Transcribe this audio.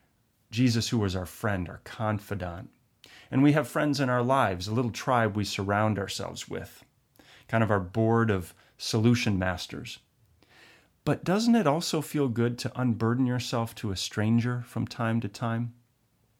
Jesus, who was our friend, our confidant. And we have friends in our lives, a little tribe we surround ourselves with, kind of our board of solution masters. But doesn't it also feel good to unburden yourself to a stranger from time to time?